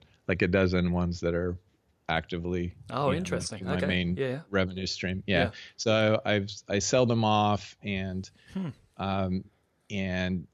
like a dozen ones that are actively. Oh, in, interesting. Okay. My main yeah. revenue stream. Yeah. yeah. So I, I've I sell them off and. Hmm. Um, and,